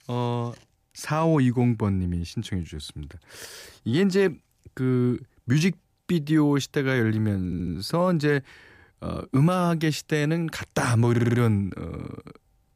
어, 4520번님이 신청해 주셨습니다. 이게 이제, 그, 뮤직비디오 시대가 열리면서, 이제, 어, 음악의 시대에는 갔다뭐 이런, 어,